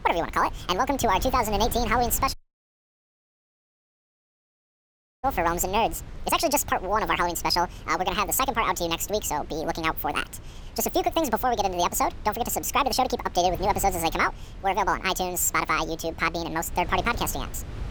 whatever you want to call it, and welcome to our 2018 Halloween special for Realms and Nerds. It's actually just part one of our Halloween special. Uh, we're going to have the second part out to you next week, so be looking out for that. Just a few quick things before we get into the episode. Don't forget to subscribe to the show to keep updated with new episodes as they come out. We're available on iTunes, Spotify, YouTube, Podbean, and most third party podcasting apps.